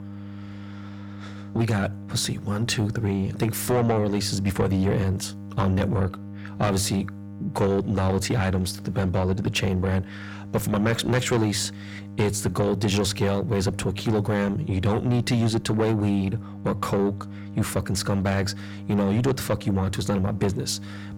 We got. We'll see. One, two, three. I think four more releases before the year ends on network. Obviously, gold novelty items to the Ben Baller to the chain brand. But for my next next release, it's the gold digital scale it weighs up to a kilogram. You don't need to use it to weigh weed or coke. You fucking scumbags. You know you do what the fuck you want to. It's none of my business.